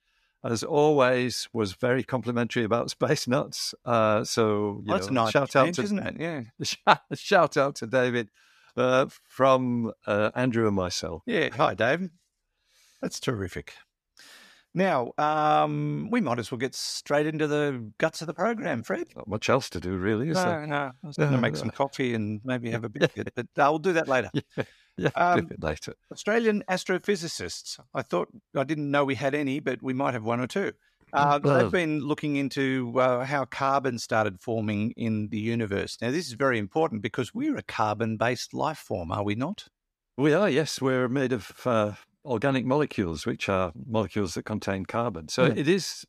as always, was very complimentary about Space Nuts. So, yeah, shout out to David uh, from uh, Andrew and myself. Yeah, hi, Dave. That's terrific. Now, um, we might as well get straight into the guts of the program, Fred. Not much else to do, really, is No, there? no. I was going no, to make no. some coffee and maybe yeah. have a yeah. bit of it, but I'll uh, we'll do that later. Yeah. Yeah, a um, bit later. Australian astrophysicists. I thought, I didn't know we had any, but we might have one or two. Uh, well, they've been looking into uh, how carbon started forming in the universe. Now, this is very important because we're a carbon based life form, are we not? We are, yes. We're made of uh, organic molecules, which are molecules that contain carbon. So mm. it is